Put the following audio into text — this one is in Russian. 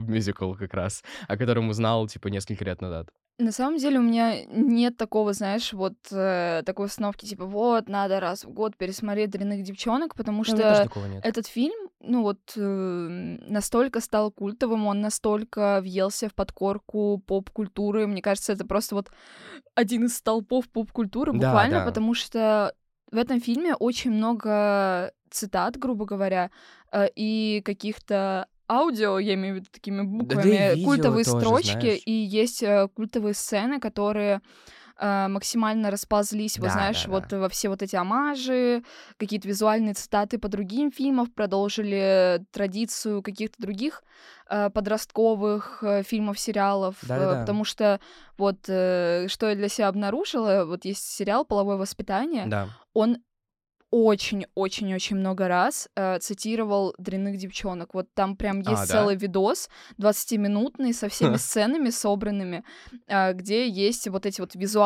в мюзикл как раз о котором узнал типа несколько лет назад на самом деле, у меня нет такого, знаешь, вот э, такой установки: типа, вот, надо раз в год пересмотреть дряных девчонок, потому Но что этот фильм, ну, вот э, настолько стал культовым, он настолько въелся в подкорку поп-культуры. Мне кажется, это просто вот один из столпов поп-культуры буквально, да, да. потому что в этом фильме очень много цитат, грубо говоря, э, и каких-то аудио, я имею в виду такими буквами, да, культовые тоже строчки, знаешь. и есть э, культовые сцены, которые э, максимально расползлись, да, вот да, знаешь, да. Вот, во все вот эти амажи какие-то визуальные цитаты по другим фильмам, продолжили традицию каких-то других э, подростковых э, фильмов, сериалов, да, э, да, э, да. потому что вот, э, что я для себя обнаружила, вот есть сериал «Половое воспитание», да. он очень очень очень много раз э, цитировал дряных девчонок вот там прям есть oh, целый yeah. видос 20 минутный со всеми сценами собранными э, где есть вот эти вот